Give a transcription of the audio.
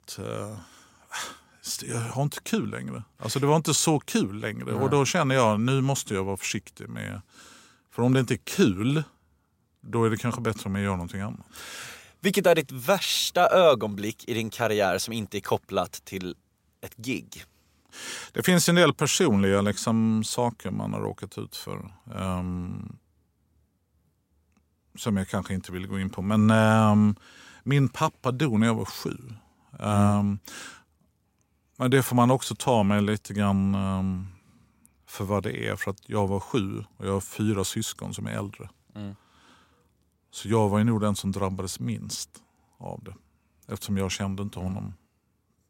uh, jag har inte kul längre. Alltså det var inte så kul längre. Nej. Och då känner jag att nu måste jag vara försiktig. med... För om det inte är kul, då är det kanske bättre om jag gör någonting annat. Vilket är ditt värsta ögonblick i din karriär som inte är kopplat till ett gig? Det finns en del personliga liksom, saker man har råkat ut för. Um, som jag kanske inte vill gå in på. Men... Um, min pappa dog när jag var sju. Mm. Um, men det får man också ta med lite grann um, för vad det är. För att jag var sju och jag har fyra syskon som är äldre. Mm. Så jag var ju nog den som drabbades minst av det. Eftersom jag kände inte honom